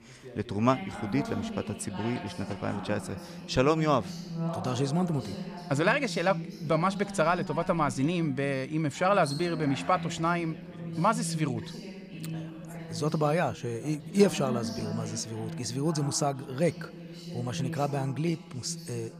לתרומה ייחודית למשפט הציבורי לשנת 2019. שלום יואב. תודה שהזמנתם אותי. אז אולי רגע שאלה מה זה סבירות? זאת הבעיה, שאי אפשר להסביר מה זה סבירות, כי סבירות זה מושג ריק. הוא מה שנקרא באנגלית